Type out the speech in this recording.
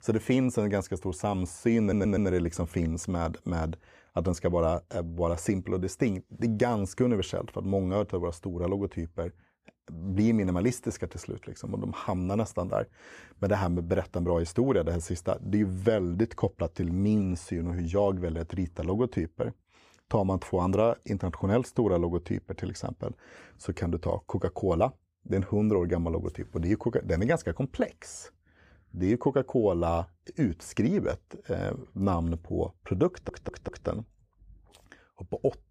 Så det finns en ganska stor samsyn när det liksom finns med, med att den ska vara, vara simpel och distinkt. Det är ganska universellt för att många av våra stora logotyper blir minimalistiska till slut. Liksom, och De hamnar nästan där. Men det här med berätta en bra historia, det här sista, det är väldigt kopplat till min syn och hur jag väljer att rita logotyper. Tar man två andra internationellt stora logotyper till exempel så kan du ta Coca-Cola. Det är en 100 år gammal logotyp och det är Coca- den är ganska komplex. Det är Coca-Cola utskrivet, eh, namn på produkten. Och på